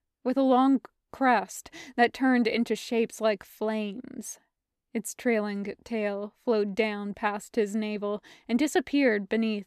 with a long crest that turned into shapes like flames. Its trailing tail flowed down past his navel and disappeared